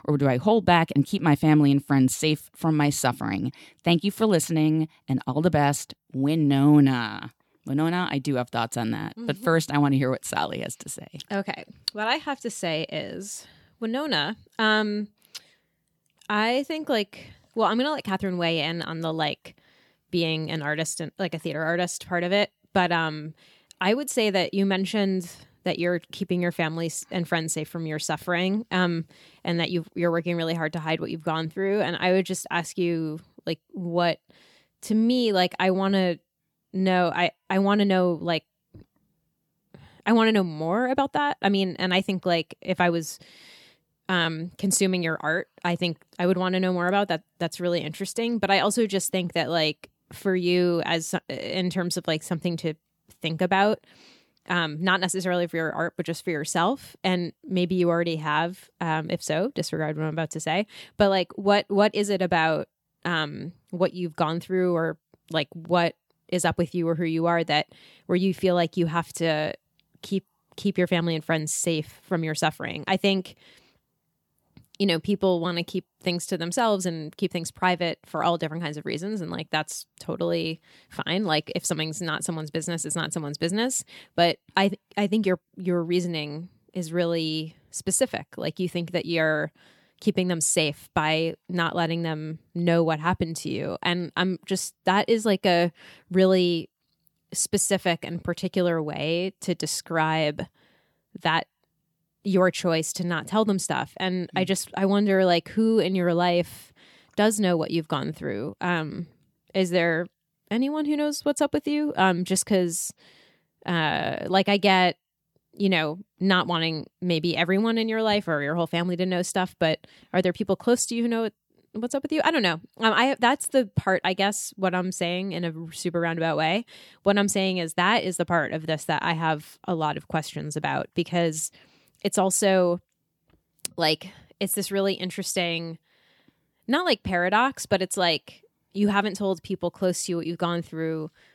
or do I hold back and keep my family and friends safe from my suffering? Thank you for listening, and all the best, Winona. Winona, I do have thoughts on that, mm-hmm. but first, I want to hear what Sally has to say. Okay. What I have to say is. Winona, um, I think like well, I'm gonna let Catherine weigh in on the like being an artist and like a theater artist part of it. But um, I would say that you mentioned that you're keeping your family and friends safe from your suffering, um, and that you you're working really hard to hide what you've gone through. And I would just ask you like, what to me like I want to know. I I want to know like I want to know more about that. I mean, and I think like if I was um, consuming your art, I think I would want to know more about that. That's really interesting. But I also just think that, like, for you, as in terms of like something to think about, um, not necessarily for your art, but just for yourself. And maybe you already have. Um, if so, disregard what I'm about to say. But like, what what is it about um, what you've gone through, or like what is up with you, or who you are, that where you feel like you have to keep keep your family and friends safe from your suffering? I think you know people want to keep things to themselves and keep things private for all different kinds of reasons and like that's totally fine like if something's not someone's business it's not someone's business but i th- i think your your reasoning is really specific like you think that you're keeping them safe by not letting them know what happened to you and i'm just that is like a really specific and particular way to describe that your choice to not tell them stuff and mm-hmm. i just i wonder like who in your life does know what you've gone through um is there anyone who knows what's up with you um just cuz uh like i get you know not wanting maybe everyone in your life or your whole family to know stuff but are there people close to you who know what's up with you i don't know um i that's the part i guess what i'm saying in a super roundabout way what i'm saying is that is the part of this that i have a lot of questions about because it's also like it's this really interesting not like paradox but it's like you haven't told people close to you what you've gone through